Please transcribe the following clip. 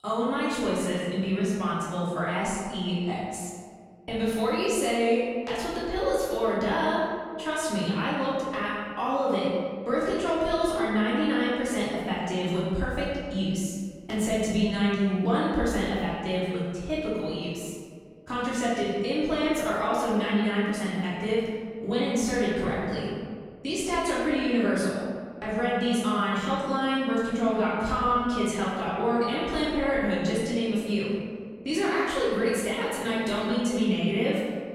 own my choices and be responsible for S E X. And before you say, that's what the pill is for, duh. Trust me, I looked at all of it. Birth control pills are 99% effective with perfect use and said to be 91% effective with typical use. Contraceptive implants are also 99% effective when inserted correctly. These stats are pretty universal. I've read these on Healthline, BirthControl.com, KidsHealth.org, and Planned Parenthood, just to name a few. These are actually great stats, and I don't mean to be negative.